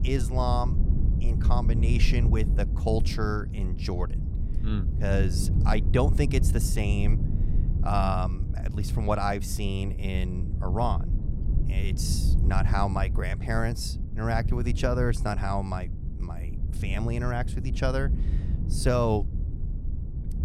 Islam in combination with the culture in Jordan. Because mm. I don't think it's the same. Um, at least from what I've seen in Iran, it's not how my grandparents interacted with each other. It's not how my my family interacts with each other. So uh,